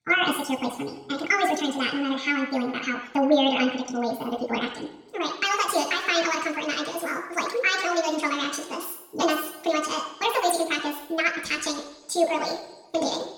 are a secure place for me and i can always return to that no matter how i'm feeling about how the weird or unpredictable ways that other people are acting Right, I love that too. I find a lot of comfort in that idea as well of like, mm-hmm. I can only really control my reaction to this, yes. and that's pretty much it. What are some ways we can practice not attaching too early in dating?